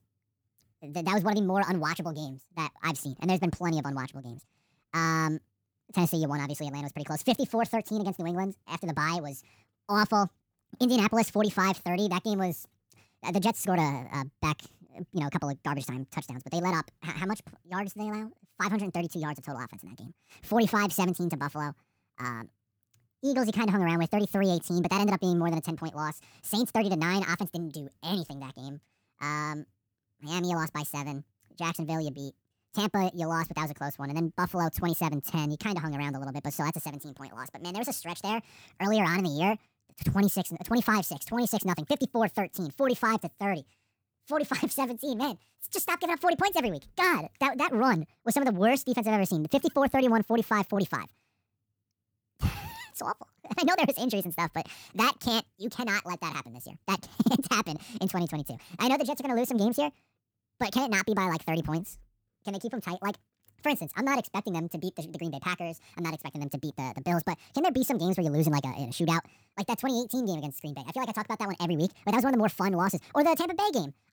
th- that was one of the more unwatchable games that i've seen and there's been plenty of unwatchable games um, tennessee you won obviously atlanta was pretty close 54-13 against new england after the bye was awful indianapolis 45-30 that game was uh, the jets scored a, a back you know, a couple of garbage time touchdowns, but they let up. How, how much yards do they allow? 532 yards of total offense in that game. 45 17 to Buffalo. Um, Eagles, you kind of hung around with 33 18, but that ended up being more than a 10 point loss. Saints, 30 to 9. Offense didn't do anything that game. Um, Miami, you lost by seven. Jacksonville, you beat tampa you lost but that was a close one and then buffalo 27 10 you kind of hung around a little bit but still that's a 17 point loss but man there was a stretch there earlier on in the year 26 25 6 26 nothing 54 13 45 to 30 45 17 man just stop giving up 40 points every week god that that run was some of the worst defense i've ever seen 54 31 45 45 awful and i know there was injuries and stuff but that can't you cannot let that happen this year that can't happen in 2022 i know the jets are going to lose some games here but can it not be by like 30 points can they keep them tight like for instance i'm not expecting them to beat the, the green bay packers i'm not expecting them to beat the, the bills but can there be some games where you're losing like a, in a shootout like that 2018 game against Green Bay. I feel like I talk about that one every week. Like that was one of the more fun losses. Or the Tampa Bay game.